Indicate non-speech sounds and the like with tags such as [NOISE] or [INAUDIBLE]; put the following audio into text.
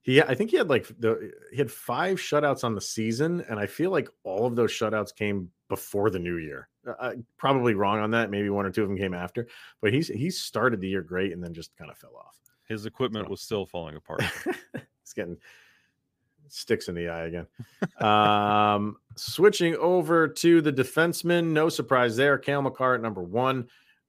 He, I think he had like the he had five shutouts on the season, and I feel like all of those shutouts came before the new year. Uh, probably wrong on that. Maybe one or two of them came after. But he's he started the year great, and then just kind of fell off. His equipment was still falling apart. [LAUGHS] it's getting. Sticks in the eye again. Um, [LAUGHS] switching over to the defenseman, no surprise there. Cal McCart, at number one.